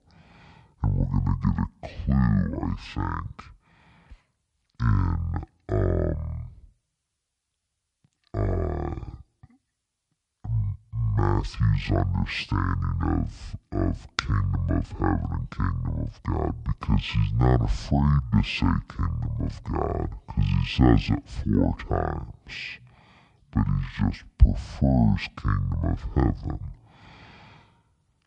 and we're gonna get a clue I think in um. uh Matthew's understanding of, of kingdom of heaven and kingdom of God because he's not afraid to say kingdom of God because he says it four times but he just prefers kingdom of heaven.